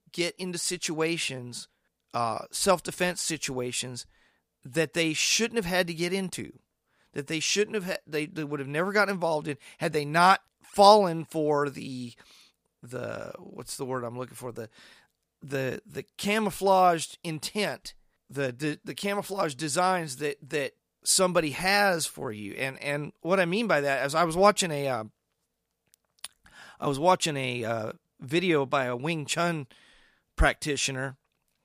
get into situations uh, self-defense situations that they shouldn't have had to get into that they shouldn't have ha- they, they would have never gotten involved in had they not fallen for the the what's the word I'm looking for the the, the camouflaged intent the the, the camouflage designs that, that somebody has for you and and what I mean by that as I was watching a uh, I was watching a uh, video by a wing Chun practitioner